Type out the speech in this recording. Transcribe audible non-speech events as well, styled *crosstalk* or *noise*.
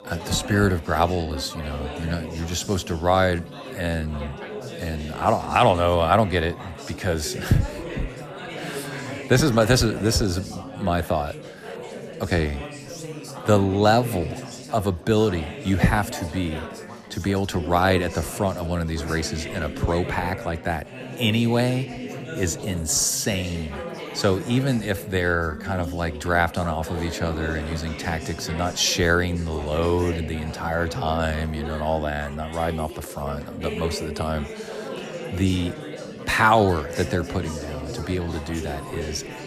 uh, the spirit of gravel is, you know, you're not you're just supposed to ride and. And I don't, I don't know. I don't get it because *laughs* this, is my, this, is, this is my thought. Okay. The level of ability you have to be to be able to ride at the front of one of these races in a pro pack like that, anyway, is insane. So even if they're kind of like drafting off of each other and using tactics and not sharing the load the entire time, you know, and all that, and not riding off the front most of the time, the power that they're putting down to be able to do that is